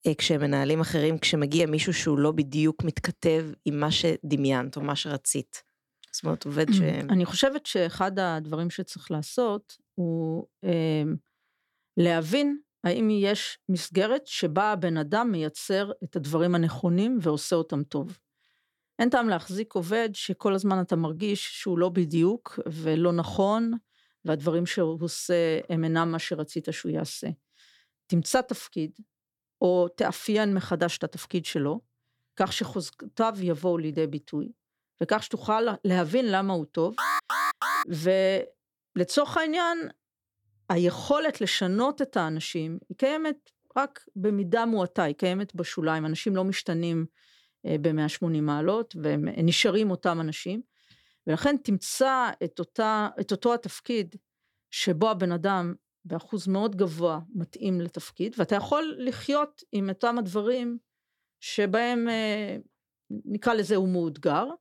כשמנהלים אחרים, כשמגיע מישהו שהוא לא בדיוק מתכתב עם מה שדמיינת או מה שרצית? אני חושבת שאחד הדברים שצריך לעשות הוא להבין האם יש מסגרת שבה הבן אדם מייצר את הדברים הנכונים ועושה אותם טוב. אין טעם להחזיק עובד שכל הזמן אתה מרגיש שהוא לא בדיוק ולא נכון והדברים שהוא עושה הם אינם מה שרצית שהוא יעשה. תמצא תפקיד או תאפיין מחדש את התפקיד שלו כך שחוזקותיו יבואו לידי ביטוי. וכך שתוכל להבין למה הוא טוב. ולצורך העניין היכולת לשנות את האנשים היא קיימת רק במידה מועטה, היא קיימת בשוליים, אנשים לא משתנים ב-180 מעלות ונשארים אותם אנשים. ולכן תמצא את, אותה, את אותו התפקיד שבו הבן אדם באחוז מאוד גבוה מתאים לתפקיד, ואתה יכול לחיות עם אותם הדברים שבהם נקרא לזה הוא מאותגר.